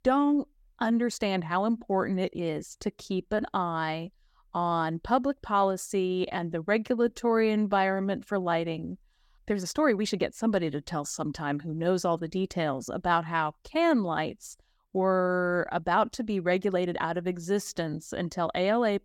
don't understand how important it is to keep an eye on public policy and the regulatory environment for lighting. There's a story we should get somebody to tell sometime who knows all the details about how can lights were about to be regulated out of existence until ALA